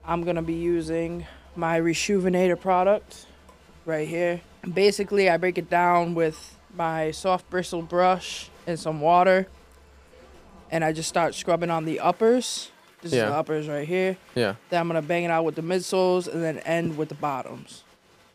I'm gonna be using my rejuvenator product right here. Basically, I break it down with my soft bristle brush and some water and i just start scrubbing on the uppers this yeah. is the uppers right here yeah then i'm gonna bang it out with the midsoles and then end with the bottoms